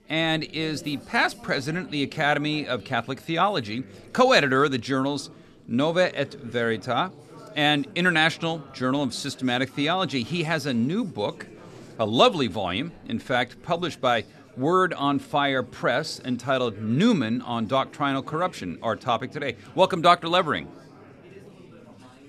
and is the past president of the Academy of Catholic Theology, co editor of the journals Nova et Verita and International Journal of Systematic Theology. He has a new book, a lovely volume, in fact, published by Word on Fire Press entitled Newman on Doctrinal Corruption our topic today. Welcome Dr. Levering.